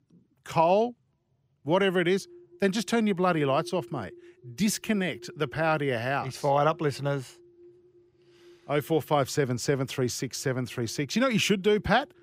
coal, whatever it is, then just turn your bloody lights off, mate. Disconnect the power to your house. He's fired up, listeners. 0457 736 736. You know what you should do, Pat.